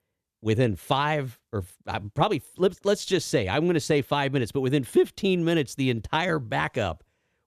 Within five, or uh, probably, flip, let's just say, I'm going to say five minutes, but within 15 minutes, the entire backup